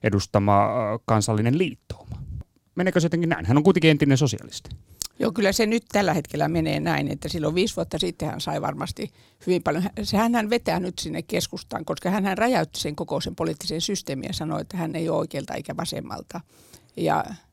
edustama kansallinen liittouma. Meneekö se jotenkin näin? Hän on kuitenkin entinen sosialisti. Joo, kyllä se nyt tällä hetkellä menee näin, että silloin viisi vuotta sitten hän sai varmasti hyvin paljon. Sehän hän vetää nyt sinne keskustaan, koska hän, hän räjäytti sen kokouksen poliittisen systeemin ja sanoi, että hän ei ole oikealta eikä vasemmalta. Ja